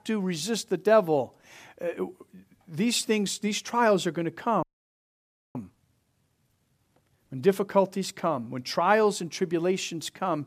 to resist the devil. Uh, these things, these trials are going to come. When difficulties come, when trials and tribulations come,